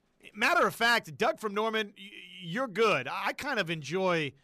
Matter of fact, Doug from Norman, y- you're good. I kind of enjoy